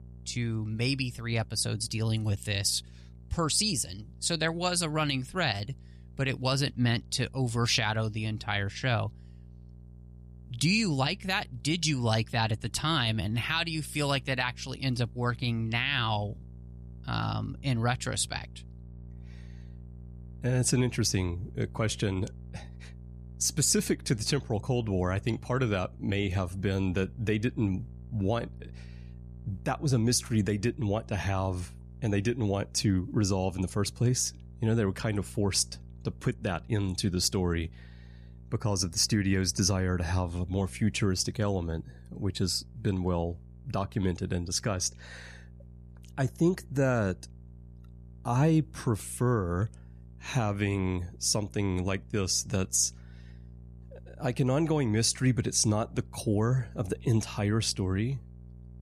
two, maybe three episodes dealing with this per season. So there was a running thread, but it wasn't meant to overshadow the entire show. Do you like that? Did you like that at the time? And how do you feel like that actually ends up working now um, in retrospect? and it's an interesting question specific to the temporal cold war i think part of that may have been that they didn't want that was a mystery they didn't want to have and they didn't want to resolve in the first place you know they were kind of forced to put that into the story because of the studio's desire to have a more futuristic element which has been well documented and discussed i think that i prefer having something like this that's like an ongoing mystery, but it's not the core of the entire story